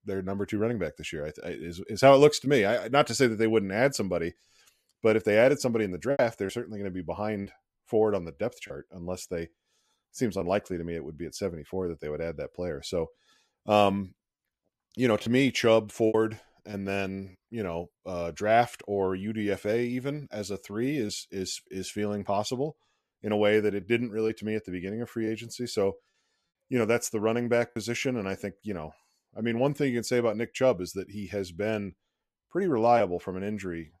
their number two running back this year I, I, is, is how it looks to me I, not to say that they wouldn't add somebody but if they added somebody in the draft they're certainly going to be behind ford on the depth chart unless they seems unlikely to me it would be at 74 that they would add that player so um you know to me chubb ford and then you know uh, draft or UDFA even as a three is is is feeling possible in a way that it didn't really to me at the beginning of free agency. So you know that's the running back position, and I think you know I mean one thing you can say about Nick Chubb is that he has been pretty reliable from an injury